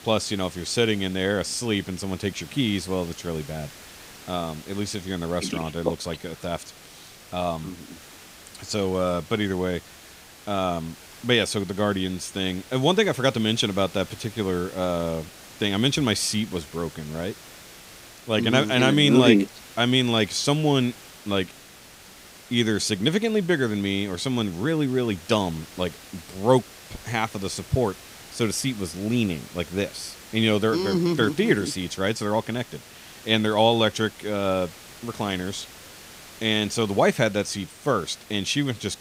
plus, you know, if you're sitting in there asleep and someone takes your keys, well, that's really bad. Um, at least if you're in the restaurant, it looks like a theft. Um, so, uh, but either way, um, but yeah. So the guardians thing, and one thing I forgot to mention about that particular. Uh, Thing. I mentioned my seat was broken, right? Like, and I, and I mean, like, I mean, like, someone, like, either significantly bigger than me or someone really, really dumb, like, broke half of the support. So the seat was leaning like this. And, you know, they're, they're, they're theater seats, right? So they're all connected and they're all electric uh, recliners. And so the wife had that seat first and she was just